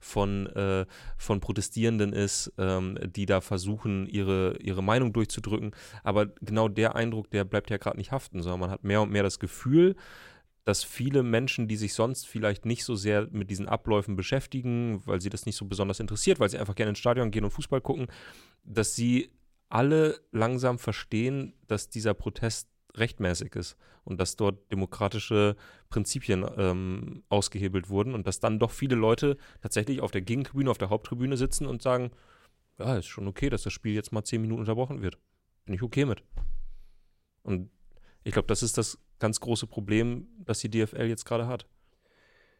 von, äh, von Protestierenden ist, ähm, die da versuchen, ihre, ihre Meinung durchzudrücken. Aber genau der Eindruck, der bleibt ja gerade nicht haften, sondern man hat mehr und mehr das Gefühl, dass viele Menschen, die sich sonst vielleicht nicht so sehr mit diesen Abläufen beschäftigen, weil sie das nicht so besonders interessiert, weil sie einfach gerne ins Stadion gehen und Fußball gucken, dass sie. Alle langsam verstehen, dass dieser Protest rechtmäßig ist und dass dort demokratische Prinzipien ähm, ausgehebelt wurden und dass dann doch viele Leute tatsächlich auf der Gegentribüne, auf der Haupttribüne sitzen und sagen: Ja, ist schon okay, dass das Spiel jetzt mal zehn Minuten unterbrochen wird. Bin ich okay mit. Und ich glaube, das ist das ganz große Problem, das die DFL jetzt gerade hat.